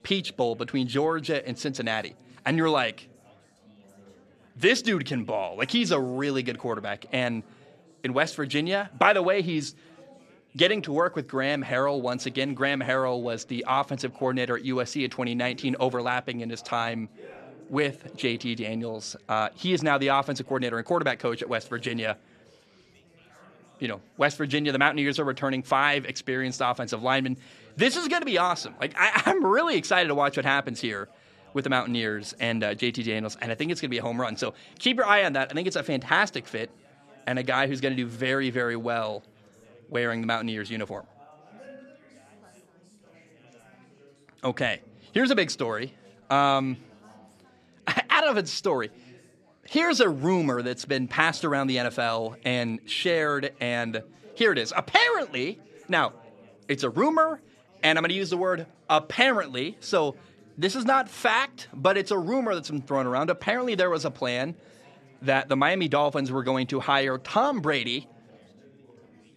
Peach Bowl between Georgia and Cincinnati. And you're like, this dude can ball. Like, he's a really good quarterback. And in West Virginia, by the way, he's getting to work with Graham Harrell once again. Graham Harrell was the offensive coordinator at USC in 2019, overlapping in his time. With JT Daniels. Uh, he is now the offensive coordinator and quarterback coach at West Virginia. You know, West Virginia, the Mountaineers are returning five experienced offensive linemen. This is going to be awesome. Like, I, I'm really excited to watch what happens here with the Mountaineers and uh, JT Daniels, and I think it's going to be a home run. So keep your eye on that. I think it's a fantastic fit and a guy who's going to do very, very well wearing the Mountaineers uniform. Okay, here's a big story. Um, of its story here's a rumor that's been passed around the nfl and shared and here it is apparently now it's a rumor and i'm going to use the word apparently so this is not fact but it's a rumor that's been thrown around apparently there was a plan that the miami dolphins were going to hire tom brady